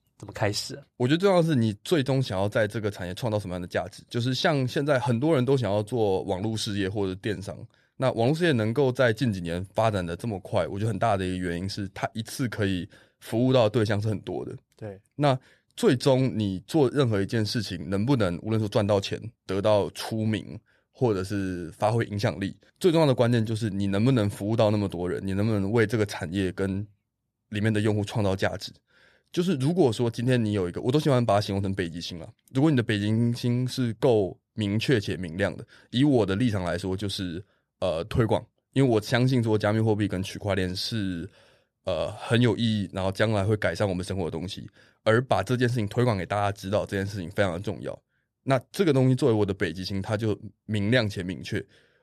怎么开始、啊？我觉得最重要的是你最终想要在这个产业创造什么样的价值。就是像现在很多人都想要做网络事业或者电商，那网络事业能够在近几年发展的这么快，我觉得很大的一个原因是它一次可以服务到的对象是很多的。对，那最终你做任何一件事情，能不能无论说赚到钱、得到出名，或者是发挥影响力，最重要的关键就是你能不能服务到那么多人，你能不能为这个产业跟里面的用户创造价值。就是如果说今天你有一个，我都喜欢把它形容成北极星了。如果你的北极星是够明确且明亮的，以我的立场来说，就是呃推广，因为我相信说加密货币跟区块链是呃很有意义，然后将来会改善我们生活的东西，而把这件事情推广给大家知道，这件事情非常的重要。那这个东西作为我的北极星，它就明亮且明确